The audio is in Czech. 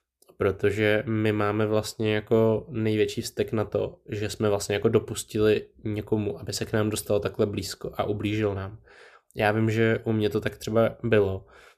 Protože my máme vlastně jako největší vztek na to, že jsme vlastně jako dopustili někomu, aby se k nám dostalo takhle blízko a ublížil nám. Já vím, že u mě to tak třeba bylo,